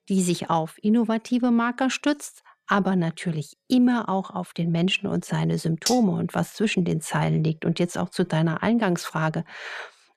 die sich auf innovative Marker stützt aber natürlich immer auch auf den Menschen und seine Symptome und was zwischen den Zeilen liegt. Und jetzt auch zu deiner Eingangsfrage.